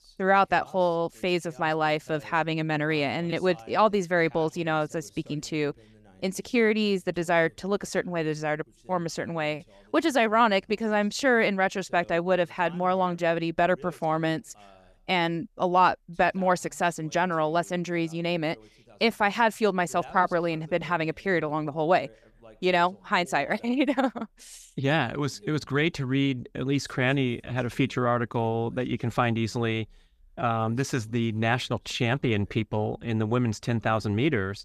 throughout that whole phase of my life of having amenorrhea. And it would, all these variables, you know, as I was speaking to insecurities, the desire to look a certain way, the desire to perform a certain way, which is ironic because I'm sure in retrospect, I would have had more longevity, better performance, and a lot bet- more success in general, less injuries, you name it. If I had fueled myself properly and had been having a period along the whole way, you know, hindsight, right? you know? Yeah, it was it was great to read. At least Cranny had a feature article that you can find easily. Um, this is the national champion, people in the women's ten thousand meters,